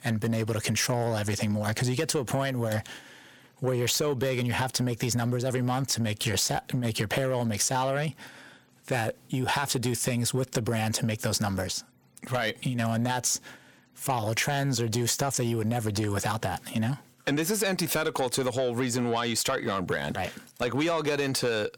and been able to control everything more. Because you get to a point where, where you're so big and you have to make these numbers every month to make your set, sa- make your payroll, make salary, that you have to do things with the brand to make those numbers. Right. You know, and that's follow trends or do stuff that you would never do without that. You know. And this is antithetical to the whole reason why you start your own brand. Right. Like, we all get into,